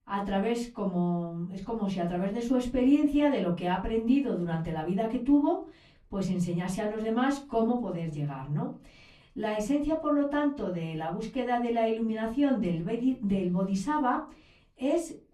a través como es como si a través de su experiencia, de lo que ha aprendido durante la vida que tuvo, pues enseñase a los demás cómo poder llegar, ¿no? La esencia, por lo tanto, de la búsqueda de la iluminación del, del bodhisattva es